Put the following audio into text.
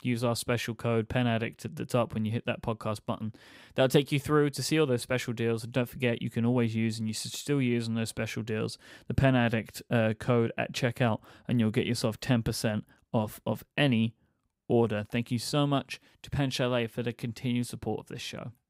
use our special code pen at the top when you hit that podcast button that'll take you through to see all those special deals and don't forget you can always use and you should still use on those special deals the pen uh, code at checkout and you'll get yourself 10% off of any order thank you so much to penchalet for the continued support of this show